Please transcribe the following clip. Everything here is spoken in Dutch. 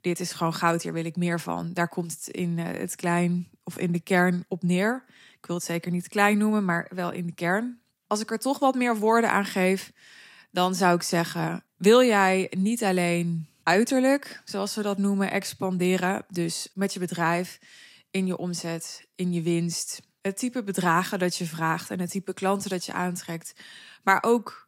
dit is gewoon goud, hier wil ik meer van. Daar komt het in het klein of in de kern op neer. Ik wil het zeker niet klein noemen, maar wel in de kern. Als ik er toch wat meer woorden aan geef. Dan zou ik zeggen: wil jij niet alleen uiterlijk, zoals we dat noemen, expanderen? Dus met je bedrijf, in je omzet, in je winst, het type bedragen dat je vraagt en het type klanten dat je aantrekt. Maar ook